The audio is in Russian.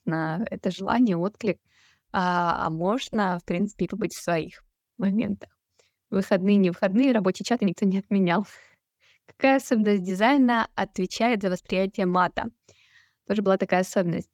на это желание, отклик, а, а можно, в принципе, и побыть в своих моментах. Выходные, не выходные, рабочий чат, и никто не отменял. «Какая особенность дизайна отвечает за восприятие мата?» Тоже была такая